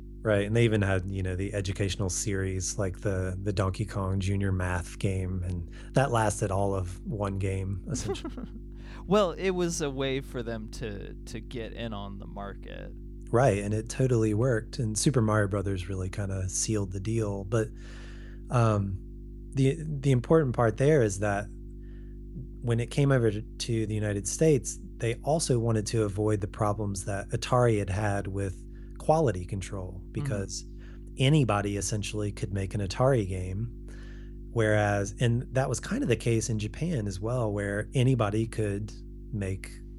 Right, and they even had you know the educational series like the the Donkey Kong Junior Math game, and that lasted all of one game. Essentially. well, it was a way for them to to get in on the market, right? And it totally worked, and Super Mario Brothers really kind of sealed the deal, but um. The, the important part there is that when it came over to the United States, they also wanted to avoid the problems that Atari had had with quality control because mm-hmm. anybody essentially could make an Atari game. Whereas, and that was kind of the case in Japan as well, where anybody could make